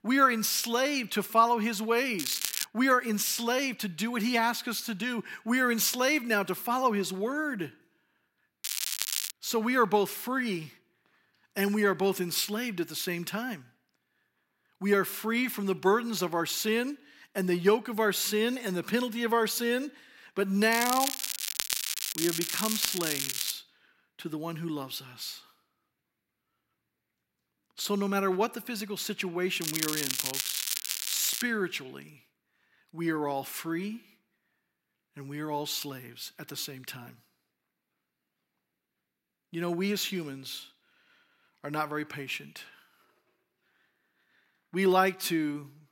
We are enslaved to follow his ways. We are enslaved to do what he asks us to do. We are enslaved now to follow his word. So we are both free and we are both enslaved at the same time. We are free from the burdens of our sin and the yoke of our sin and the penalty of our sin, but now we have become slaves to the one who loves us. So, no matter what the physical situation we are in, folks, spiritually, we are all free and we are all slaves at the same time. You know, we as humans are not very patient. We like to